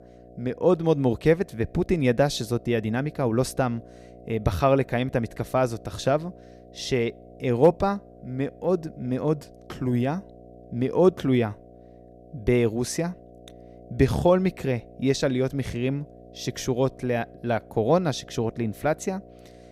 מאוד מאוד מורכבת, ופוטין ידע שזאת תהיה הדינמיקה, הוא לא סתם אה, בחר לקיים את המתקפה הזאת עכשיו, שאירופה מאוד מאוד תלויה, מאוד תלויה ברוסיה. בכל מקרה, יש עליות מחירים שקשורות לה, לקורונה, שקשורות לאינפלציה.